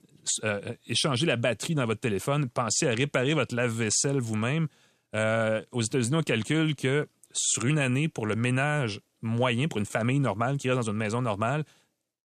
euh, échanger la batterie dans votre téléphone, pensez à réparer votre lave-vaisselle vous-même. Euh, aux États-Unis, on calcule que sur une année, pour le ménage moyen, pour une famille normale qui reste dans une maison normale,